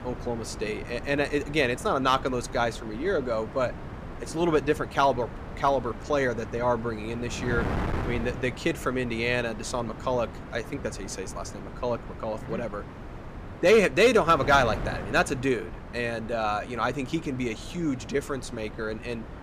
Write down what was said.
Oklahoma state. And, and it, again, it's not a knock on those guys from a year ago, but it's a little bit different caliber caliber player that they are bringing in this year. I mean, the, the kid from Indiana, DeSan McCullough, I think that's how you say his last name, McCullough, McCullough, mm-hmm. whatever. They have, they don't have a guy like that. I mean that's a dude, and uh, you know I think he can be a huge difference maker. And and